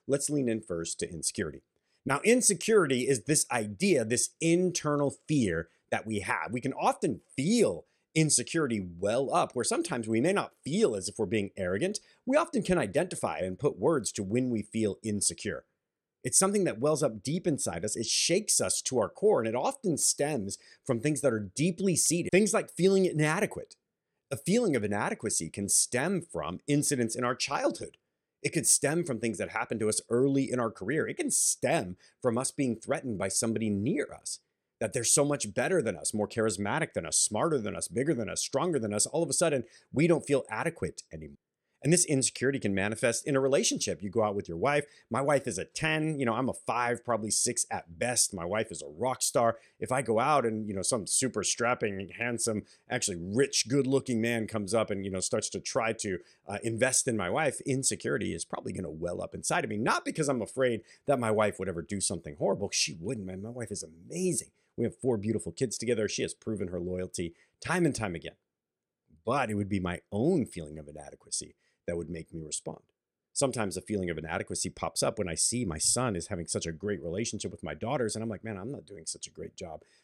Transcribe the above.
let's lean in first to insecurity now insecurity is this idea this internal fear that we have we can often feel insecurity well up where sometimes we may not feel as if we're being arrogant we often can identify and put words to when we feel insecure it's something that wells up deep inside us. It shakes us to our core. And it often stems from things that are deeply seated. Things like feeling inadequate. A feeling of inadequacy can stem from incidents in our childhood. It could stem from things that happened to us early in our career. It can stem from us being threatened by somebody near us. That they're so much better than us, more charismatic than us, smarter than us, bigger than us, stronger than us. All of a sudden, we don't feel adequate anymore. And this insecurity can manifest in a relationship. You go out with your wife. My wife is a 10, you know, I'm a five, probably six at best. My wife is a rock star. If I go out and, you know, some super strapping, handsome, actually rich, good looking man comes up and, you know, starts to try to uh, invest in my wife, insecurity is probably gonna well up inside of me. Not because I'm afraid that my wife would ever do something horrible. She wouldn't, man. My wife is amazing. We have four beautiful kids together. She has proven her loyalty time and time again. But it would be my own feeling of inadequacy. That would make me respond. Sometimes a feeling of inadequacy pops up when I see my son is having such a great relationship with my daughters. And I'm like, man, I'm not doing such a great job